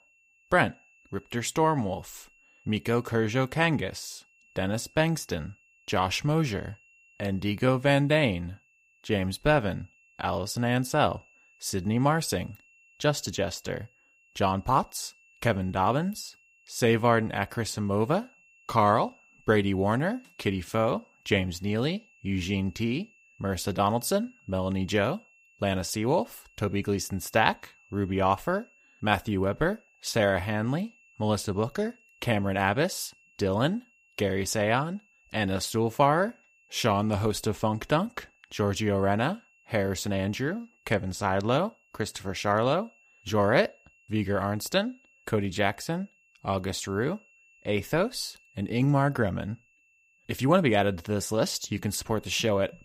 brent ripter stormwolf, miko kurjo kangas, dennis bangston, josh mosier, endigo van Dane, james bevan, allison ansell, sidney marsing, just jester, john potts, kevin dobbins, savard and akrisimova, carl, brady warner, kitty Foe, James Neely, Eugene T., Marissa Donaldson, Melanie Joe, Lana Seawolf, Toby Gleason Stack, Ruby Offer, Matthew Weber, Sarah Hanley, Melissa Booker, Cameron Abbas, Dylan, Gary Sayon, Anna Stuhlfahrer, Sean the host of Funk Dunk, Giorgio Renna, Harrison Andrew, Kevin Sidlo, Christopher Charlotte, Jorit, Vigor Arnston, Cody Jackson, August Rue, Athos, and Ingmar Grimm if you want to be added to this list you can support the show at